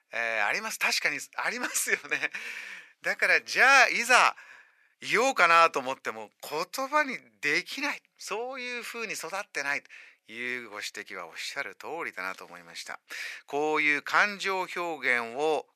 えー、あります確かにありますよね。だからじゃあいざ言おうかなと思っても言葉にできないそういうふうに育ってない。いいうご指摘はおっししゃる通りだなと思いましたこういう感情表現を